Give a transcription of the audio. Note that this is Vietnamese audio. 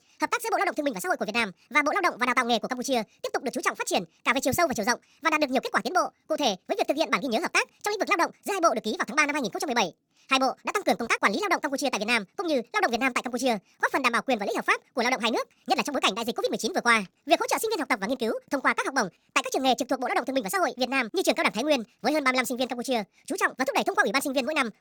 hợp tác giữa Bộ Lao động Thương binh và Xã hội của Việt Nam và Bộ Lao động và Đào tạo nghề của Campuchia tiếp tục được chú trọng phát triển cả về chiều sâu và chiều rộng và đạt được nhiều kết quả tiến bộ. Cụ thể, với việc thực hiện bản ghi nhớ hợp tác trong lĩnh vực lao động giữa hai bộ được ký vào tháng 3 năm 2017. Hai bộ đã tăng cường công tác quản lý lao động Campuchia tại Việt Nam cũng như lao động Việt Nam tại Campuchia, góp phần đảm bảo quyền và lợi ích hợp pháp của lao động hai nước, nhất là trong bối cảnh đại dịch Covid-19 vừa qua. Việc hỗ trợ sinh viên học tập và nghiên cứu thông qua các học bổng tại các trường nghề trực thuộc Bộ Lao động Thương binh và Xã hội Việt Nam như trường Cao đẳng Thái Nguyên với hơn 35 sinh viên Campuchia chú trọng và thúc đẩy thông qua Ủy ban sinh viên mỗi năm,